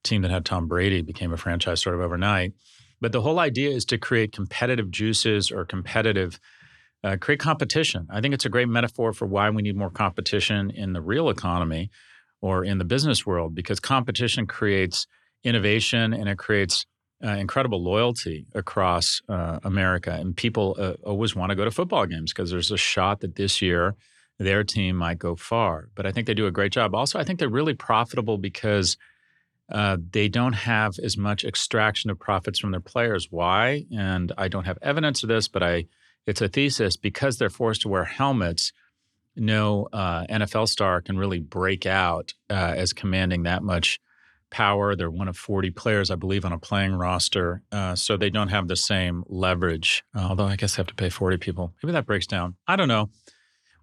team that had Tom Brady became a franchise sort of overnight. But the whole idea is to create competitive juices or competitive uh, create competition. I think it's a great metaphor for why we need more competition in the real economy or in the business world because competition creates innovation and it creates uh, incredible loyalty across uh, america and people uh, always want to go to football games because there's a shot that this year their team might go far but i think they do a great job also i think they're really profitable because uh, they don't have as much extraction of profits from their players why and i don't have evidence of this but i it's a thesis because they're forced to wear helmets no uh, nfl star can really break out uh, as commanding that much power they're one of 40 players i believe on a playing roster uh, so they don't have the same leverage although i guess they have to pay 40 people maybe that breaks down i don't know